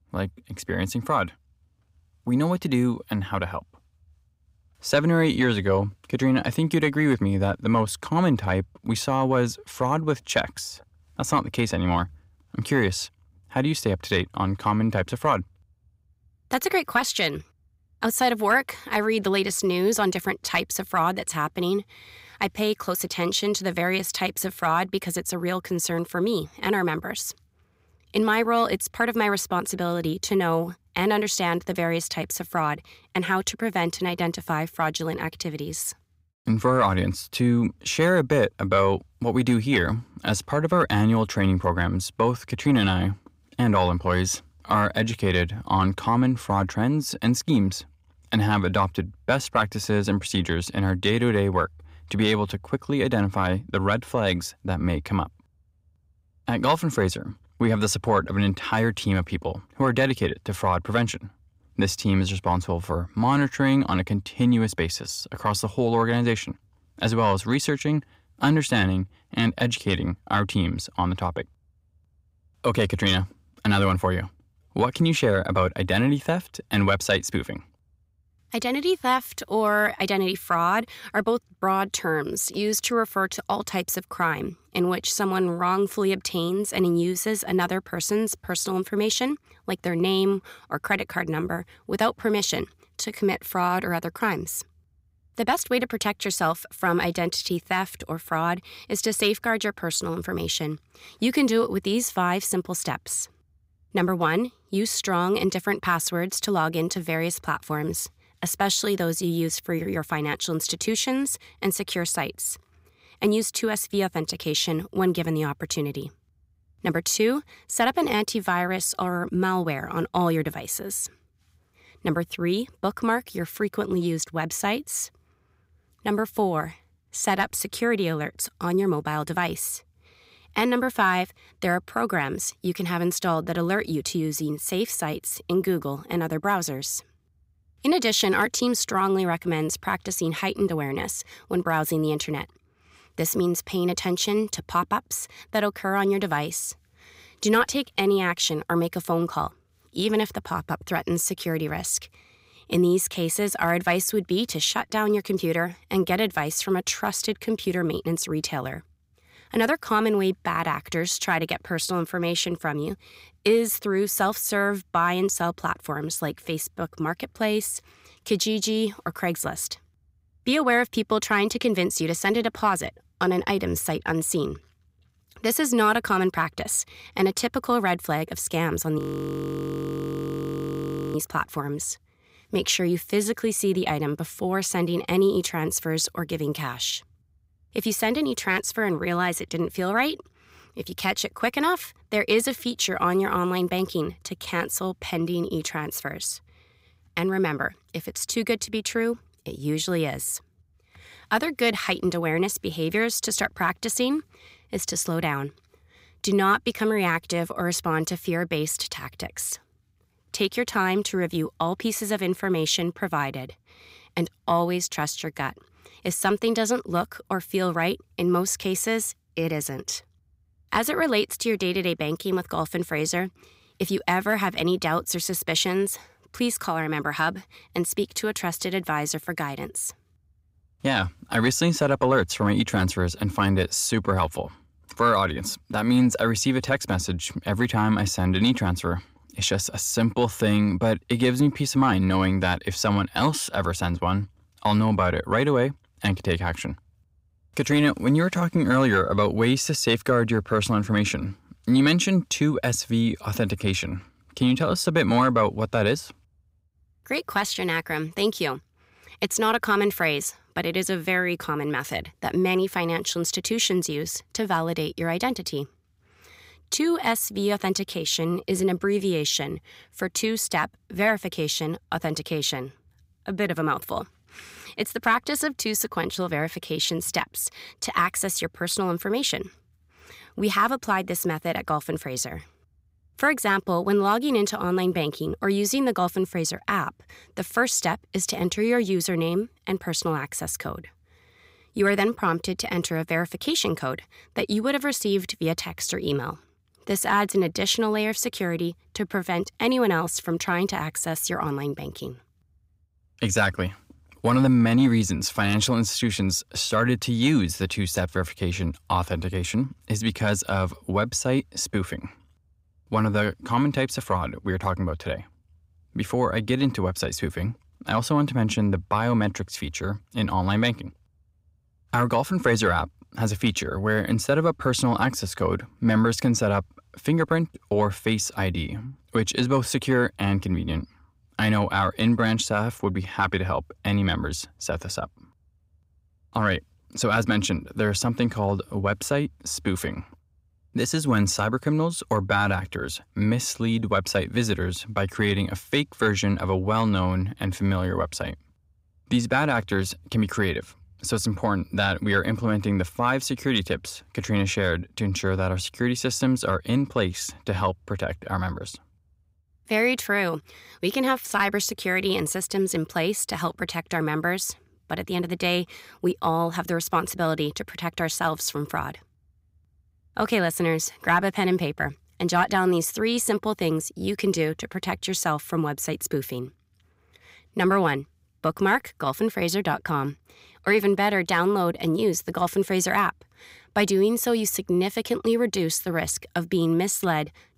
like experiencing fraud. We know what to do and how to help. Seven or eight years ago, Katrina, I think you'd agree with me that the most common type we saw was fraud with checks. That's not the case anymore. I'm curious, how do you stay up to date on common types of fraud? That's a great question. Outside of work, I read the latest news on different types of fraud that's happening. I pay close attention to the various types of fraud because it's a real concern for me and our members. In my role, it's part of my responsibility to know and understand the various types of fraud and how to prevent and identify fraudulent activities. And for our audience to share a bit about what we do here as part of our annual training programs, both Katrina and I, and all employees. Are educated on common fraud trends and schemes, and have adopted best practices and procedures in our day to day work to be able to quickly identify the red flags that may come up. At Golf and Fraser, we have the support of an entire team of people who are dedicated to fraud prevention. This team is responsible for monitoring on a continuous basis across the whole organization, as well as researching, understanding, and educating our teams on the topic. Okay, Katrina, another one for you. What can you share about identity theft and website spoofing? Identity theft or identity fraud are both broad terms used to refer to all types of crime in which someone wrongfully obtains and uses another person's personal information, like their name or credit card number, without permission to commit fraud or other crimes. The best way to protect yourself from identity theft or fraud is to safeguard your personal information. You can do it with these five simple steps. Number one, use strong and different passwords to log into various platforms, especially those you use for your financial institutions and secure sites, and use 2SV authentication when given the opportunity. Number two, set up an antivirus or malware on all your devices. Number three, bookmark your frequently used websites. Number four, set up security alerts on your mobile device. And number five, there are programs you can have installed that alert you to using safe sites in Google and other browsers. In addition, our team strongly recommends practicing heightened awareness when browsing the internet. This means paying attention to pop ups that occur on your device. Do not take any action or make a phone call, even if the pop up threatens security risk. In these cases, our advice would be to shut down your computer and get advice from a trusted computer maintenance retailer. Another common way bad actors try to get personal information from you is through self-serve buy and sell platforms like Facebook Marketplace, Kijiji, or Craigslist. Be aware of people trying to convince you to send a deposit on an item site unseen. This is not a common practice and a typical red flag of scams on these platforms. Make sure you physically see the item before sending any e-transfers or giving cash. If you send an e-transfer and realize it didn't feel right, if you catch it quick enough, there is a feature on your online banking to cancel pending e transfers. And remember, if it's too good to be true, it usually is. Other good heightened awareness behaviors to start practicing is to slow down. Do not become reactive or respond to fear based tactics. Take your time to review all pieces of information provided. And always trust your gut. If something doesn't look or feel right, in most cases, it isn't. As it relates to your day to day banking with Golf and Fraser, if you ever have any doubts or suspicions, please call our member hub and speak to a trusted advisor for guidance. Yeah, I recently set up alerts for my e transfers and find it super helpful. For our audience, that means I receive a text message every time I send an e transfer. It's just a simple thing, but it gives me peace of mind knowing that if someone else ever sends one, I'll know about it right away and can take action. Katrina, when you were talking earlier about ways to safeguard your personal information, you mentioned 2SV authentication. Can you tell us a bit more about what that is? Great question, Akram. Thank you. It's not a common phrase, but it is a very common method that many financial institutions use to validate your identity. 2SV authentication is an abbreviation for two step verification authentication. A bit of a mouthful. It's the practice of two sequential verification steps to access your personal information. We have applied this method at Golf and Fraser. For example, when logging into online banking or using the Golf and Fraser app, the first step is to enter your username and personal access code. You are then prompted to enter a verification code that you would have received via text or email. This adds an additional layer of security to prevent anyone else from trying to access your online banking. Exactly. One of the many reasons financial institutions started to use the two-step verification authentication is because of website spoofing, one of the common types of fraud we are talking about today. Before I get into website spoofing, I also want to mention the biometrics feature in online banking. Our Golf and Fraser app has a feature where instead of a personal access code, members can set up fingerprint or face ID, which is both secure and convenient. I know our in branch staff would be happy to help any members set this up. All right, so as mentioned, there is something called website spoofing. This is when cybercriminals or bad actors mislead website visitors by creating a fake version of a well known and familiar website. These bad actors can be creative, so it's important that we are implementing the five security tips Katrina shared to ensure that our security systems are in place to help protect our members. Very true. We can have cybersecurity and systems in place to help protect our members, but at the end of the day, we all have the responsibility to protect ourselves from fraud. Okay, listeners, grab a pen and paper and jot down these 3 simple things you can do to protect yourself from website spoofing. Number 1, bookmark golfandfraser.com or even better, download and use the Golf and Fraser app. By doing so, you significantly reduce the risk of being misled